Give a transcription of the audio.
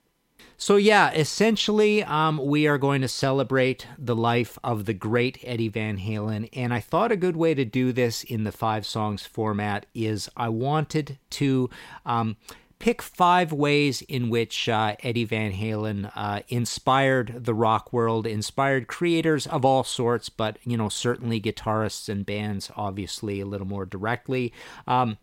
so yeah essentially um, we are going to celebrate the life of the great eddie van halen and i thought a good way to do this in the five songs format is i wanted to um, pick five ways in which uh, eddie van halen uh, inspired the rock world inspired creators of all sorts but you know certainly guitarists and bands obviously a little more directly um,